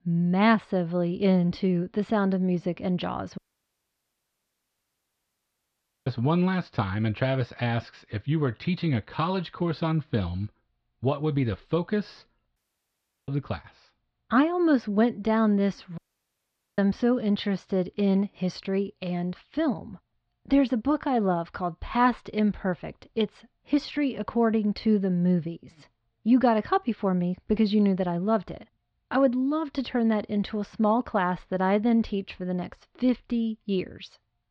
massively into The Sound of Music and Jaws when Travis one last time. And Travis asks if you were teaching a college course on film, what would be the focus of the class? I almost went down this route I'm so interested in history and film. There's a book I love called Past Imperfect. It's History According to the Movies. You got a copy for me because you knew that I loved it. I would love to turn that into a small class that I then teach for the next 50 years.